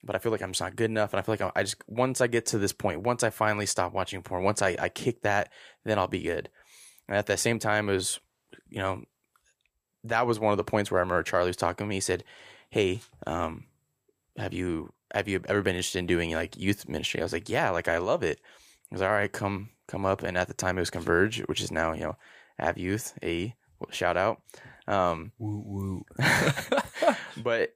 but I feel like I'm just not good enough. And I feel like I, I just, once I get to this point, once I finally stop watching porn, once I, I kick that, then I'll be good. And at the same time, it was, you know, that was one of the points where I remember Charlie was talking to me. He said, Hey, um, have, you, have you ever been interested in doing like youth ministry? I was like, Yeah, like I love it. Was like, All right, come come up and at the time it was Converge, which is now you know, have Youth, a shout out. Um, woo woo. But